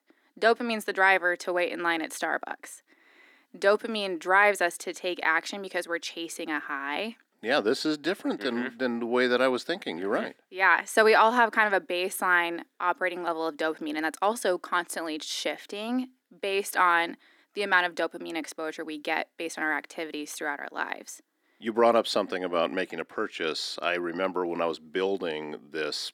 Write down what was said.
Dopamine's the driver to wait in line at Starbucks. Dopamine drives us to take action because we're chasing a high. Yeah, this is different mm-hmm. than than the way that I was thinking. You're right. Yeah. So we all have kind of a baseline operating level of dopamine, and that's also constantly shifting based on the amount of dopamine exposure we get based on our activities throughout our lives. You brought up something about making a purchase. I remember when I was building this